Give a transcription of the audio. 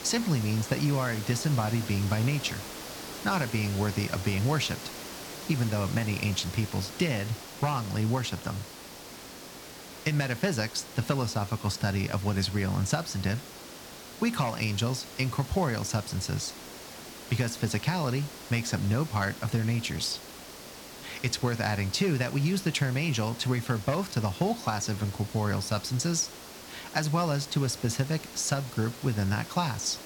simply means that you are a disembodied being by nature, not a being worthy of being worshiped, even though many ancient peoples did wrongly worship them. In metaphysics, the philosophical study of what is real and substantive, we call angels incorporeal substances, because physicality makes up no part of their natures. It's worth adding, too, that we use the term angel to refer both to the whole class of incorporeal substances, as well as to a specific subgroup within that class.